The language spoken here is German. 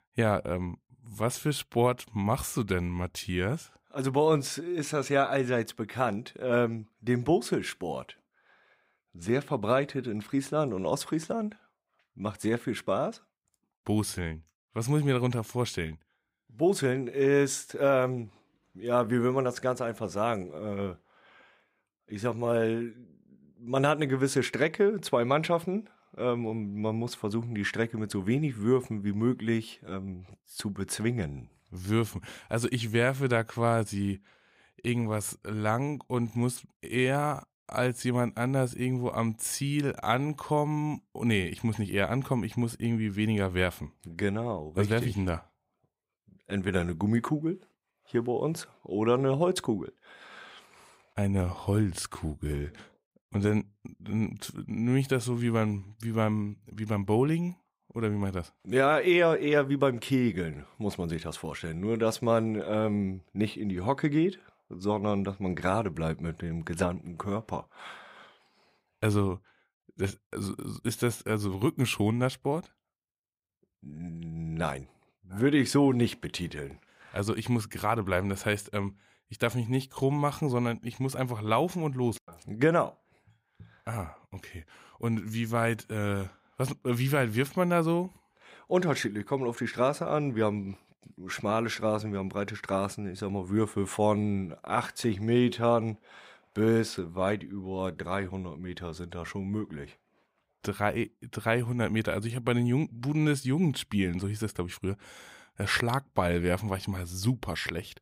ja, ähm, was für Sport machst du denn, Matthias? Also bei uns ist das ja allseits bekannt, ähm, den Burselsport. Sehr verbreitet in Friesland und Ostfriesland. Macht sehr viel Spaß. Boseln. Was muss ich mir darunter vorstellen? Boseln ist, ähm, ja, wie will man das ganz einfach sagen? Äh, ich sag mal, man hat eine gewisse Strecke, zwei Mannschaften, ähm, und man muss versuchen, die Strecke mit so wenig Würfen wie möglich ähm, zu bezwingen. Würfen. Also ich werfe da quasi irgendwas lang und muss eher. Als jemand anders irgendwo am Ziel ankommen. Oh, nee, ich muss nicht eher ankommen, ich muss irgendwie weniger werfen. Genau. Was richtig. werfe ich denn da? Entweder eine Gummikugel hier bei uns oder eine Holzkugel. Eine Holzkugel. Und dann, dann nehme ich das so wie beim wie beim, wie beim Bowling oder wie meint das? Ja, eher, eher wie beim Kegeln, muss man sich das vorstellen. Nur dass man ähm, nicht in die Hocke geht sondern dass man gerade bleibt mit dem gesamten Körper. Also, das, also ist das also Rückenschonender Sport? Nein, Nein, würde ich so nicht betiteln. Also ich muss gerade bleiben. Das heißt, ähm, ich darf mich nicht krumm machen, sondern ich muss einfach laufen und loslassen? Genau. Ah, okay. Und wie weit, äh, was, wie weit wirft man da so? Unterschiedlich. Kommen auf die Straße an. Wir haben schmale Straßen, wir haben breite Straßen. ich sag mal Würfel von 80 Metern bis weit über 300 Meter sind da schon möglich. Drei, 300 Meter. Also ich habe bei den Jung- Buden des Jugendspielen, so hieß das glaube ich früher, äh, Schlagball werfen, war ich mal super schlecht.